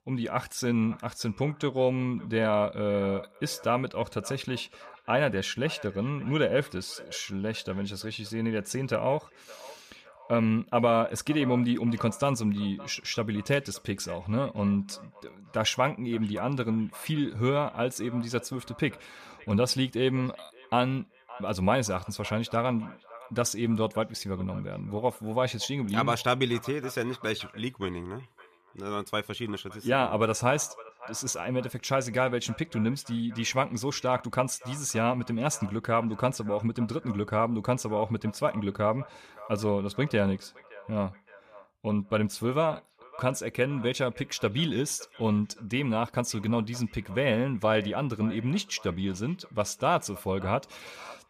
um die 18 18 Punkte rum. Der äh, ist damit auch tatsächlich einer der schlechteren. Nur der elfte ist schlechter, wenn ich das richtig sehe, nee, der zehnte auch. Ähm, aber es geht eben um die um die Konstanz, um die Stabilität des Picks auch, ne? Und da schwanken eben die anderen viel höher als eben dieser zwölfte Pick. Und das liegt eben an, also meines Erachtens wahrscheinlich daran dass eben dort Weitwichtstiver genommen werden. Worauf, wo war ich jetzt stehen geblieben? Ja, aber Stabilität ist ja nicht gleich League-Winning. Ne? Das sind zwei verschiedene Statistiken. Ja, aber das heißt, es ist im Endeffekt scheißegal, welchen Pick du nimmst, die, die schwanken so stark. Du kannst dieses Jahr mit dem ersten Glück haben, du kannst aber auch mit dem dritten Glück haben, du kannst aber auch mit dem zweiten Glück haben. Also das bringt dir ja nichts. Ja. Und bei dem Zwölfer kannst du erkennen, welcher Pick stabil ist und demnach kannst du genau diesen Pick wählen, weil die anderen eben nicht stabil sind, was da zur Folge hat.